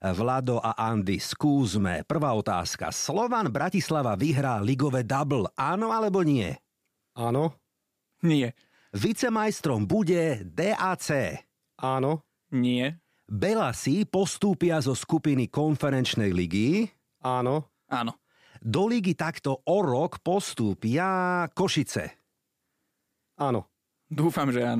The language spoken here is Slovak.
Vlado a Andy, skúsme. Prvá otázka. Slovan Bratislava vyhrá ligové double áno alebo nie? Áno. Nie. Vicemajstrom bude DAC. Áno. Nie. Bela si postúpia zo skupiny konferenčnej ligy. Áno. Áno do ligy takto o rok postúpia Košice. Áno. Dúfam, že